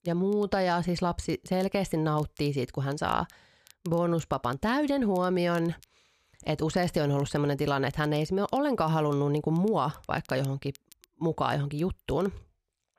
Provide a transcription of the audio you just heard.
ja muuta ja siis lapsi selkeästi nauttii siitä, kun hän saa bonuspapan täyden huomion. Että useasti on ollut sellainen tilanne, että hän ei ole ollenkaan halunnut niin mua vaikka johonkin mukaan johonkin juttuun,